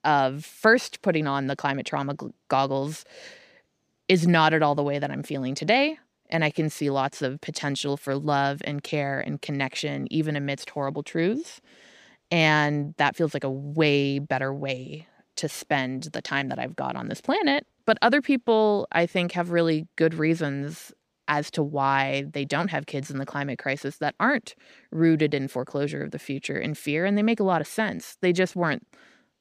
of first putting on the climate trauma g- goggles is not at all the way that I'm feeling today and I can see lots of potential for love and care and connection even amidst horrible truths and that feels like a way better way to spend the time that I've got on this planet but other people I think have really good reasons as to why they don't have kids in the climate crisis that aren't rooted in foreclosure of the future in fear and they make a lot of sense they just weren't